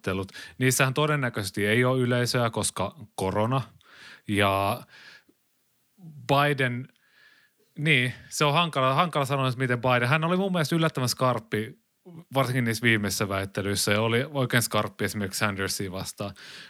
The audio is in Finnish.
Niissähän todennäköisesti ei ole yleisöä, koska korona ja Biden, niin se on hankala, hankala sanoa, että miten Biden, hän oli mun mielestä yllättävän skarppi varsinkin niissä viimeisissä väittelyissä ja oli oikein skarppi esimerkiksi Sandersia vastaan.